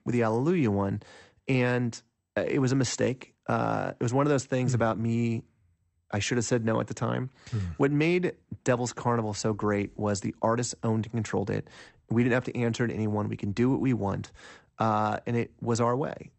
with the Alleluia one and it was a mistake uh, it was one of those things mm-hmm. about me i should have said no at the time mm-hmm. what made devil's carnival so great was the artists owned and controlled it we didn't have to answer to anyone. We can do what we want. Uh, and it was our way.